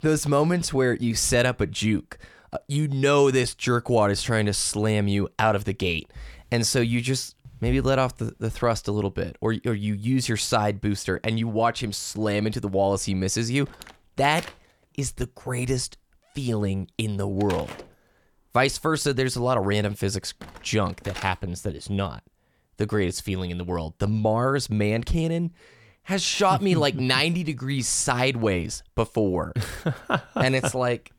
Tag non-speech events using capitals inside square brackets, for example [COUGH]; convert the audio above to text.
those moments where you set up a juke uh, you know this jerkwad is trying to slam you out of the gate and so you just Maybe let off the, the thrust a little bit, or, or you use your side booster and you watch him slam into the wall as he misses you. That is the greatest feeling in the world. Vice versa, there's a lot of random physics junk that happens that is not the greatest feeling in the world. The Mars man cannon has shot me [LAUGHS] like 90 degrees sideways before. And it's like.